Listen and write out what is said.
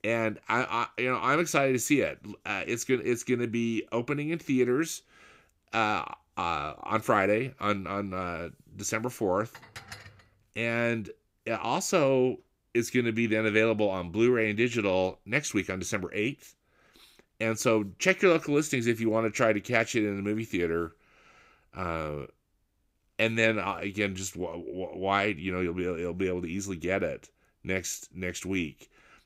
and I, I, you know, I'm excited to see it. Uh, it's gonna, it's gonna be opening in theaters uh, uh, on Friday on on uh, December 4th, and it also it's gonna be then available on Blu-ray and digital next week on December 8th. And so check your local listings if you want to try to catch it in the movie theater. Uh, and then uh, again, just w- w- why you know you'll be you'll be able to easily get it next next week.